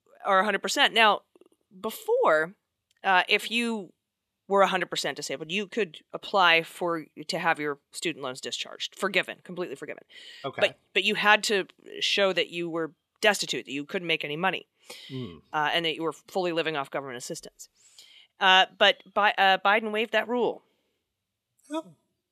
are 100%. Now before uh, if you were 100% disabled you could apply for to have your student loans discharged forgiven completely forgiven. Okay. But but you had to show that you were Destitute, that you couldn't make any money, mm. uh, and that you were fully living off government assistance. Uh, but by Bi- uh, Biden waived that rule.